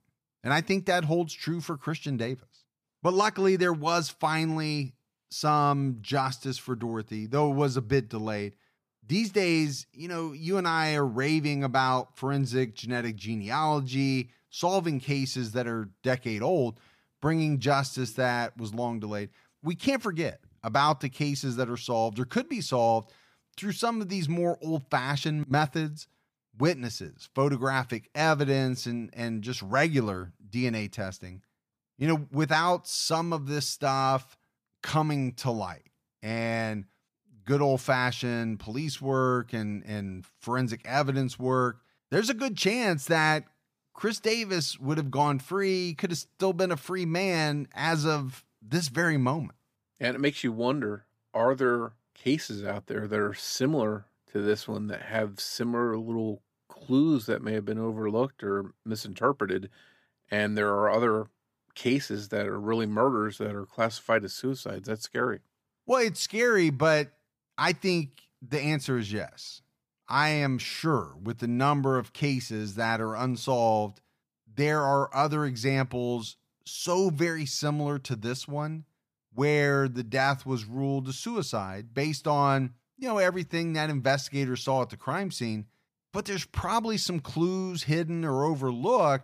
And I think that holds true for Christian Davis. But luckily there was finally some justice for Dorothy though it was a bit delayed. These days, you know, you and I are raving about forensic genetic genealogy solving cases that are decade old bringing justice that was long delayed. We can't forget about the cases that are solved or could be solved through some of these more old-fashioned methods, witnesses, photographic evidence and and just regular DNA testing. You know, without some of this stuff coming to light and good old-fashioned police work and and forensic evidence work, there's a good chance that Chris Davis would have gone free, could have still been a free man as of this very moment. And it makes you wonder are there cases out there that are similar to this one that have similar little clues that may have been overlooked or misinterpreted? And there are other cases that are really murders that are classified as suicides. That's scary. Well, it's scary, but I think the answer is yes. I am sure with the number of cases that are unsolved there are other examples so very similar to this one where the death was ruled a suicide based on you know everything that investigators saw at the crime scene but there's probably some clues hidden or